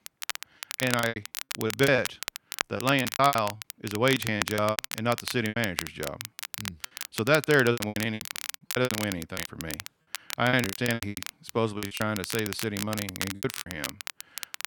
And I would bet that laying tile is a wage hand job and not the city manager's job. Mm. So that there doesn't win any that doesn't win anything for me. I understand that he supposedly is trying to save the city money and good for him.